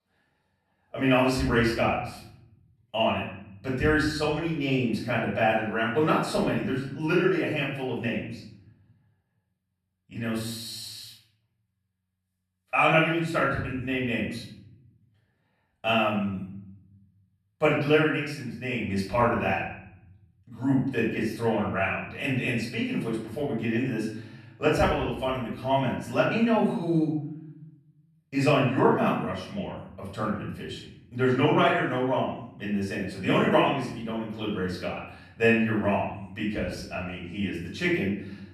I mean, obviously Ray Scott's on it, but there is so many names kind of batted around. Well, not so many. There's literally a handful of names. You know, I'm not going to even start to name names. Um, but Larry Nixon's name is part of that group that gets thrown around. And, and speaking of which, before we get into this, let's have a little fun in the comments. Let me know who is on your Mount Rushmore of tournament fishing. There's no right or no wrong in this answer. The only wrong is if you don't include Ray Scott. Then you're wrong because, I mean, he is the chicken